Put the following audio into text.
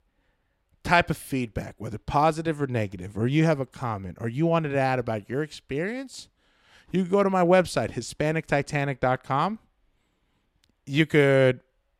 Type of feedback, whether positive or negative, or you have a comment or you wanted to add about your experience, you can go to my website, HispanicTitanic.com. You could